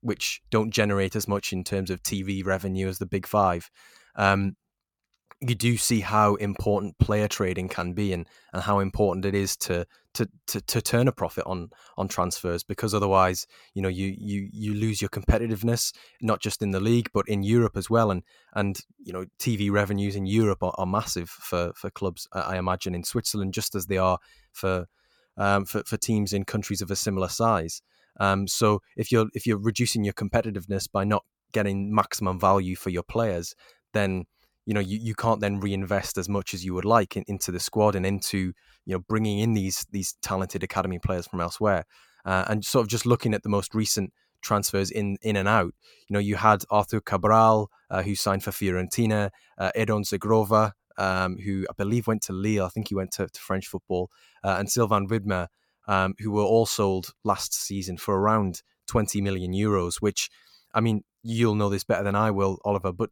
which don 't generate as much in terms of t v revenue as the big five. Um, you do see how important player trading can be and, and how important it is to, to, to, to turn a profit on on transfers because otherwise, you know, you, you you lose your competitiveness, not just in the league, but in Europe as well. And and, you know, T V revenues in Europe are, are massive for, for clubs, I imagine, in Switzerland, just as they are for um, for, for teams in countries of a similar size. Um, so if you're if you're reducing your competitiveness by not getting maximum value for your players, then you know, you, you can't then reinvest as much as you would like in, into the squad and into, you know, bringing in these these talented academy players from elsewhere. Uh, and sort of just looking at the most recent transfers in, in and out, you know, you had Arthur Cabral, uh, who signed for Fiorentina, uh, Edon Zagrova, um, who I believe went to Lille, I think he went to, to French football, uh, and Sylvan Widmer, um, who were all sold last season for around 20 million euros, which, I mean, you'll know this better than I will, Oliver, but